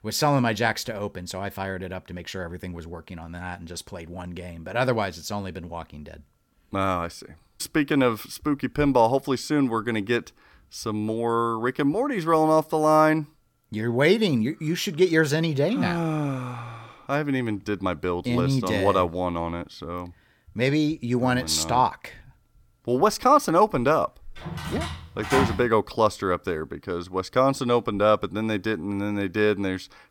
was selling my jacks to open. So I fired it up to make sure everything was working on that and just played one game. But otherwise it's only been Walking Dead. Oh, I see. Speaking of spooky pinball, hopefully soon we're going to get some more Rick and Morty's rolling off the line. You're waiting. You, you should get yours any day now. Uh, I haven't even did my build any list day. on what I want on it, so... Maybe you Probably want it not. stock. Well, Wisconsin opened up. Yeah, like there's a big old cluster up there because Wisconsin opened up, and then they didn't, and then they did, and there's